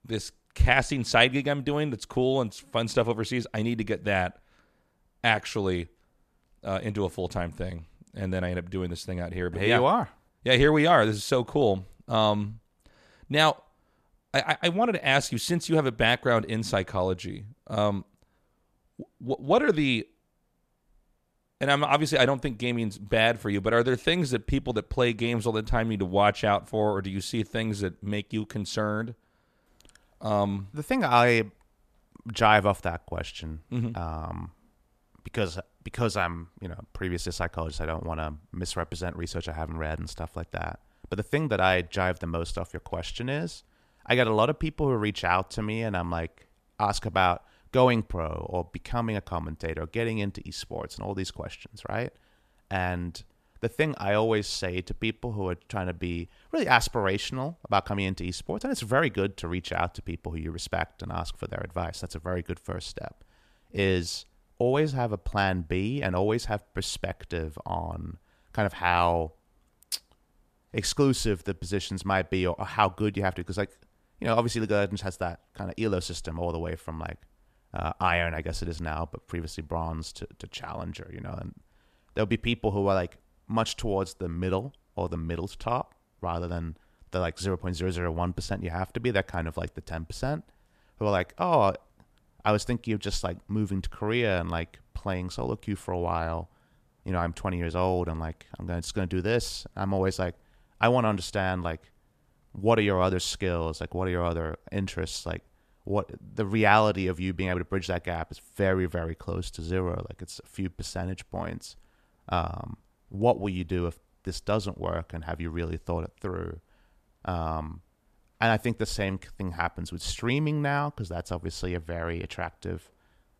this casting side gig I'm doing that's cool and it's fun stuff overseas I need to get that actually uh, into a full-time thing and then I end up doing this thing out here but hey yeah. you are yeah here we are this is so cool um now i, I wanted to ask you since you have a background in psychology um wh- what are the and I'm obviously I don't think gaming's bad for you but are there things that people that play games all the time need to watch out for or do you see things that make you concerned? um the thing i jive off that question mm-hmm. um because because i'm you know previous to psychologist i don't want to misrepresent research i haven't read and stuff like that but the thing that i jive the most off your question is i get a lot of people who reach out to me and i'm like ask about going pro or becoming a commentator or getting into esports and all these questions right and the thing I always say to people who are trying to be really aspirational about coming into esports, and it's very good to reach out to people who you respect and ask for their advice—that's a very good first step—is always have a plan B and always have perspective on kind of how exclusive the positions might be or, or how good you have to. Because, like, you know, obviously, League of Legends has that kind of Elo system all the way from like uh, Iron, I guess it is now, but previously Bronze to, to Challenger. You know, and there'll be people who are like much towards the middle or the middle top rather than the like zero point zero zero one percent you have to be that kind of like the ten percent. Who are like, oh I was thinking of just like moving to Korea and like playing solo queue for a while. You know, I'm twenty years old and like I'm just gonna, gonna do this. I'm always like I wanna understand like what are your other skills, like what are your other interests, like what the reality of you being able to bridge that gap is very, very close to zero. Like it's a few percentage points. Um what will you do if this doesn't work? And have you really thought it through? Um, and I think the same thing happens with streaming now, because that's obviously a very attractive